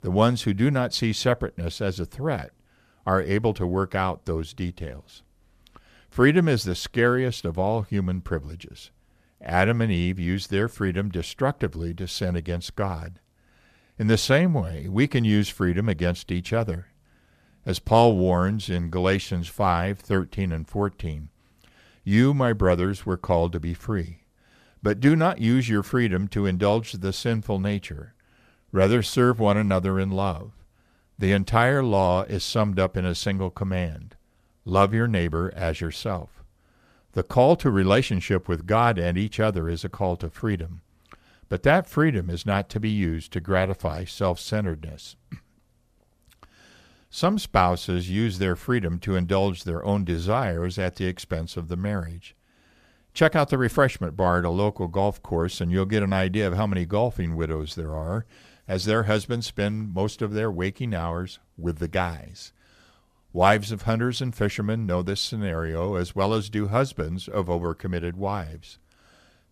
the ones who do not see separateness as a threat, are able to work out those details. Freedom is the scariest of all human privileges. Adam and Eve used their freedom destructively to sin against God. In the same way, we can use freedom against each other. As Paul warns in Galatians 5:13 and 14, you my brothers were called to be free, but do not use your freedom to indulge the sinful nature, rather serve one another in love. The entire law is summed up in a single command: love your neighbor as yourself. The call to relationship with God and each other is a call to freedom, but that freedom is not to be used to gratify self-centeredness. Some spouses use their freedom to indulge their own desires at the expense of the marriage. Check out the refreshment bar at a local golf course and you'll get an idea of how many golfing widows there are, as their husbands spend most of their waking hours with the guys. Wives of hunters and fishermen know this scenario as well as do husbands of overcommitted wives.